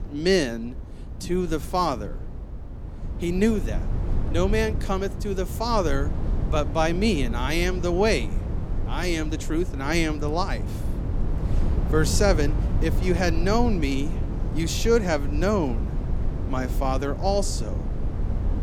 men to the Father. He knew that. No man cometh to the Father but by me, and I am the way, I am the truth, and I am the life. Verse 7 If you had known me, you should have known my Father also.